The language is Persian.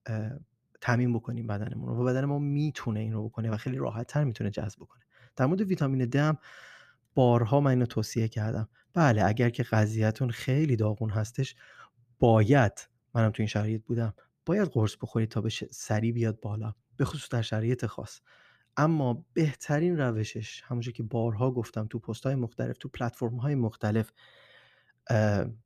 تامین بکنیم بدنمون رو و بدن ما میتونه این رو بکنه و خیلی راحت تر میتونه جذب بکنه در مورد ویتامین د هم بارها من اینو توصیه کردم بله اگر که قضیهتون خیلی داغون هستش باید هم تو این شرایط بودم باید قرص بخورید تا بشه سریع بیاد بالا به خصوص در شرایط خاص اما بهترین روشش همونجور که بارها گفتم تو پست های مختلف تو پلتفرم های مختلف